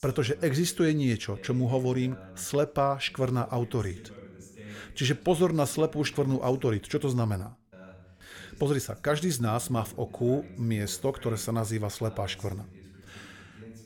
Pretože existuje niečo, čo mu hovorím slepá škvrná autorit. Čiže pozor na slepú škvrnú autorit. Čo to znamená? Pozri sa, každý z nás má v oku miesto, ktoré sa nazýva slepá škvrna.